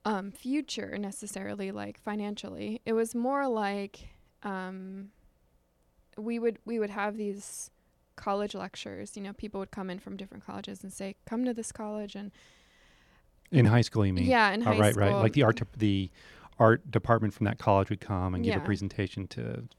um, future necessarily, like financially. It was more like um, we would we would have these college lectures. You know, people would come in from different colleges and say, "Come to this college and." In high school, you mean? Yeah, in high oh, right, school. Right, right. Like the art, de- the art department from that college would come and give yeah. a presentation to